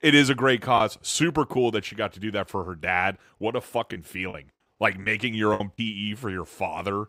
it is a great cause. Super cool that she got to do that for her dad. What a fucking feeling! Like making your own PE for your father.